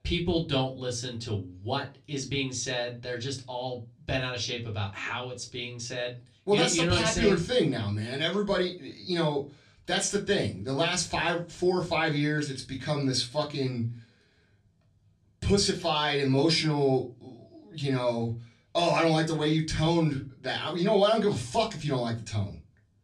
people don't listen to what is being said they're just all bent out of shape about how it's being said well you that's you the know popular thing now man everybody you know that's the thing the last five four or five years it's become this fucking Pussified, emotional, you know. Oh, I don't like the way you toned that. You know, what? I don't give a fuck if you don't like the tone.